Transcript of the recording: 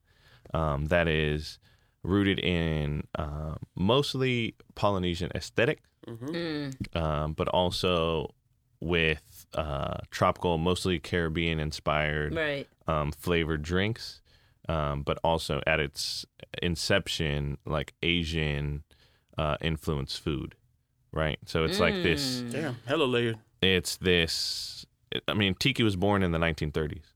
Um, that is rooted in uh, mostly Polynesian aesthetic, mm-hmm. mm. um, but also with uh, tropical, mostly Caribbean inspired right. um, flavored drinks, um, but also at its inception, like Asian uh, influenced food, right? So it's mm. like this. Damn. Yeah. Hello, Leah. It's this. I mean, Tiki was born in the 1930s,